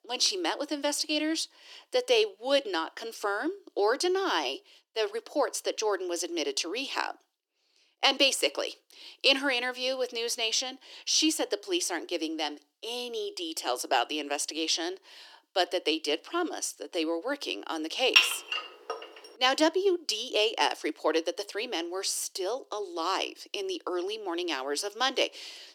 when she met with investigators that they would not confirm or deny the reports that jordan was admitted to rehab and basically in her interview with news nation she said the police aren't giving them any details about the investigation but that they did promise that they were working on the case now, WDAF reported that the three men were still alive in the early morning hours of Monday.